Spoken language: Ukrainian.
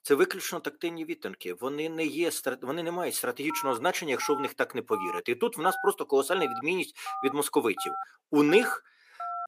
це виключно тактичні відтинки. Вони не є страт... вони не мають стратегічного значення, якщо в них так не повірити. І тут в нас просто колосальна відмінність від московитів. У них